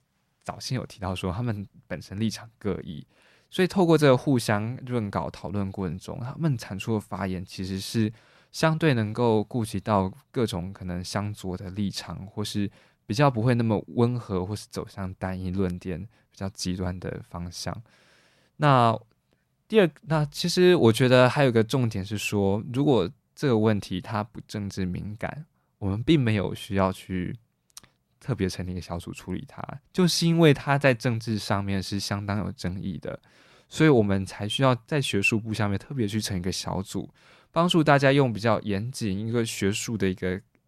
早先有提到说，他们本身立场各异。所以透过这个互相论稿讨论过程中，他们产出的发言其实是相对能够顾及到各种可能相左的立场，或是比较不会那么温和，或是走向单一论点比较极端的方向。那第二，那其实我觉得还有个重点是说，如果这个问题它不政治敏感，我们并没有需要去。特别成立一个小组处理它，就是因为他在政治上面是相当有争议的，所以我们才需要在学术部下面特别去成一个小组，帮助大家用比较严谨一个学术的一个